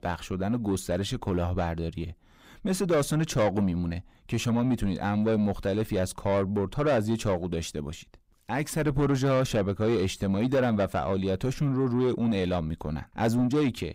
شدن و گسترش کلاه مثل داستان چاقو میمونه که شما میتونید انواع مختلفی از کاربردها ها رو از یه چاقو داشته باشید. اکثر پروژه ها شبکه های اجتماعی دارن و فعالیتاشون رو روی اون اعلام میکنن از اونجایی